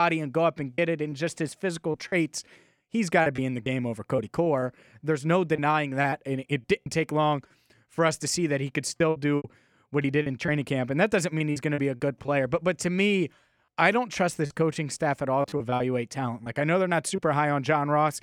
and go up and get it, and just his physical traits, he's got to be in the game over Cody Core. There's no denying that, and it didn't take long for us to see that he could still do what he did in training camp. And that doesn't mean he's going to be a good player, but but to me. I don't trust this coaching staff at all to evaluate talent. Like I know they're not super high on John Ross.